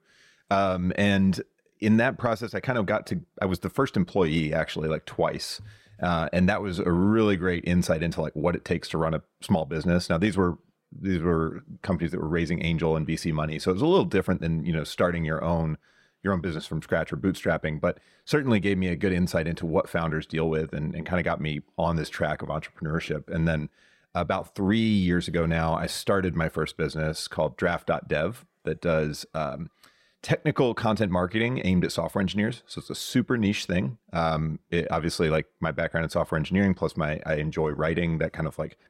and in that process i kind of got to i was the first employee actually like twice uh, and that was a really great insight into like what it takes to run a small business now these were these were companies that were raising angel and VC money. So it was a little different than, you know, starting your own, your own business from scratch or bootstrapping, but certainly gave me a good insight into what founders deal with and, and kind of got me on this track of entrepreneurship. And then about three years ago now, I started my first business called draft.dev that does, um, Technical content marketing aimed at software engineers. So it's a super niche thing. Um, it obviously, like my background in software engineering, plus my, I enjoy writing, that kind of like